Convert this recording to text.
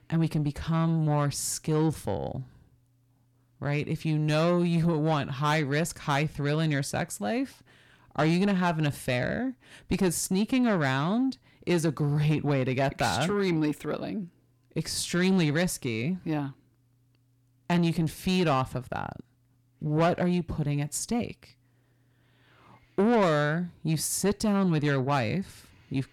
and we can become more skillful right if you know you want high risk high thrill in your sex life are you going to have an affair because sneaking around is a great way to get Extremely that. Extremely thrilling. Extremely risky. Yeah. And you can feed off of that. What are you putting at stake? Or you sit down with your wife, you